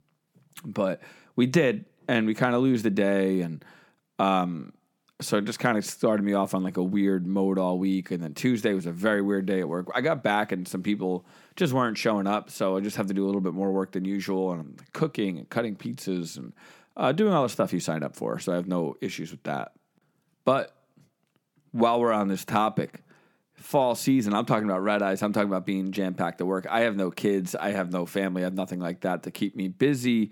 But we did, and we kind of lose the day, and. Um, so, it just kind of started me off on like a weird mode all week. And then Tuesday was a very weird day at work. I got back and some people just weren't showing up. So, I just have to do a little bit more work than usual and I'm cooking and cutting pizzas and uh, doing all the stuff you signed up for. So, I have no issues with that. But while we're on this topic, Fall season. I'm talking about red eyes. I'm talking about being jam packed to work. I have no kids. I have no family. I have nothing like that to keep me busy